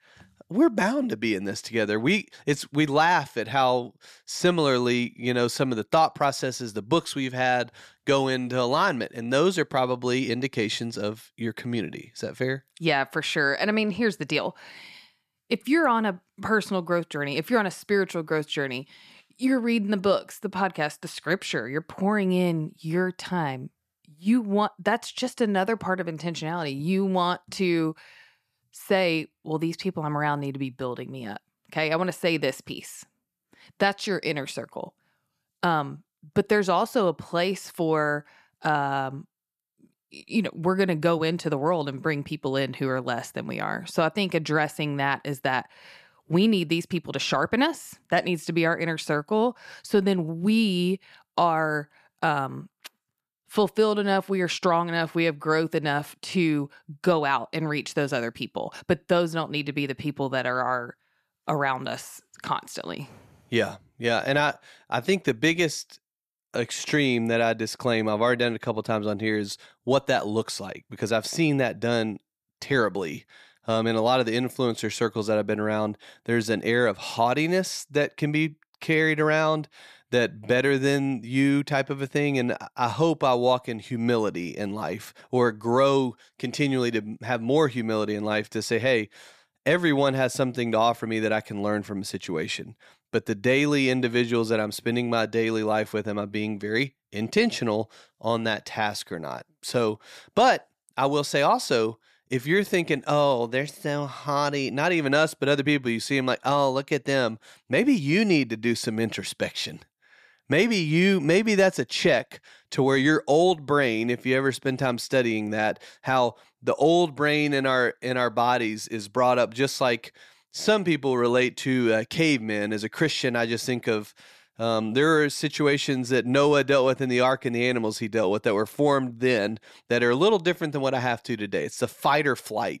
we're bound to be in this together we it's we laugh at how similarly you know some of the thought processes the books we've had go into alignment and those are probably indications of your community is that fair yeah for sure and i mean here's the deal if you're on a personal growth journey if you're on a spiritual growth journey you're reading the books the podcast the scripture you're pouring in your time you want that's just another part of intentionality you want to Say, well, these people I'm around need to be building me up. Okay. I want to say this piece. That's your inner circle. Um, but there's also a place for, um, you know, we're going to go into the world and bring people in who are less than we are. So I think addressing that is that we need these people to sharpen us. That needs to be our inner circle. So then we are, um, fulfilled enough we are strong enough we have growth enough to go out and reach those other people but those don't need to be the people that are our, around us constantly yeah yeah and i i think the biggest extreme that i disclaim i've already done it a couple of times on here is what that looks like because i've seen that done terribly um, in a lot of the influencer circles that i've been around there's an air of haughtiness that can be Carried around that better than you type of a thing. And I hope I walk in humility in life or grow continually to have more humility in life to say, hey, everyone has something to offer me that I can learn from a situation. But the daily individuals that I'm spending my daily life with, am I being very intentional on that task or not? So, but I will say also, if you're thinking, oh, they're so haughty. Not even us, but other people. You see them like, oh, look at them. Maybe you need to do some introspection. Maybe you, maybe that's a check to where your old brain. If you ever spend time studying that, how the old brain in our in our bodies is brought up. Just like some people relate to uh, cavemen. As a Christian, I just think of. Um, there are situations that noah dealt with in the ark and the animals he dealt with that were formed then that are a little different than what i have to today it's the fight or